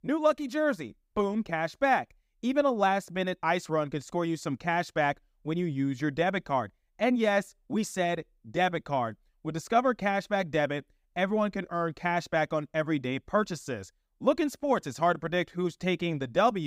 New lucky jersey, boom, cash back. Even a last minute ice run could score you some cash back when you use your debit card. And yes, we said debit card. With Discover Cash Back Debit, everyone can earn cash back on everyday purchases. Look in sports, it's hard to predict who's taking the